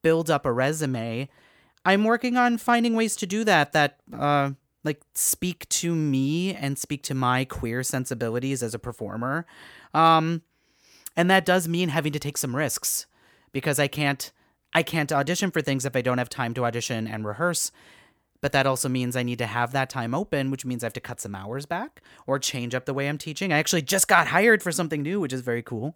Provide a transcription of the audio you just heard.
build up a resume i'm working on finding ways to do that that uh like speak to me and speak to my queer sensibilities as a performer um and that does mean having to take some risks because i can't i can't audition for things if i don't have time to audition and rehearse but that also means i need to have that time open which means i have to cut some hours back or change up the way i'm teaching i actually just got hired for something new which is very cool